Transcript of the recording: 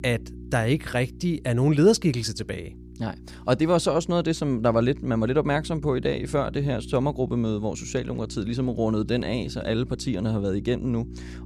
at der ikke rigtig er nogen lederskikkelse tilbage. Nej, og det var så også noget af det, som der var lidt, man var lidt opmærksom på i dag før det her sommergruppemøde, hvor Socialdemokratiet ligesom rundede den af, så alle partierne har været igennem nu.